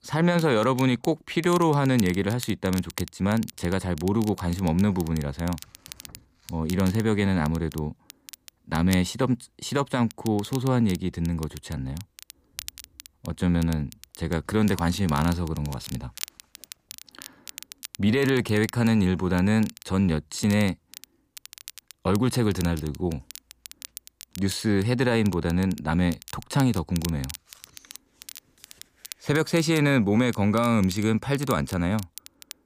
살면서 여러분이 꼭 필요로 하는 얘기를 할수 있다면 좋겠지만 제가 잘 모르고 관심 없는 부분이라서요. 어 이런 새벽에는 아무래도 남의 시덥지 않고 소소한 얘기 듣는 거 좋지 않나요? 어쩌면 은 제가 그런데 관심이 많아서 그런 것 같습니다. 미래를 계획하는 일보다는 전 여친의 얼굴책을 드나들고 뉴스 헤드라인보다는 남의 톡창이 더 궁금해요. 새벽 3시에는 몸에 건강한 음식은 팔지도 않잖아요.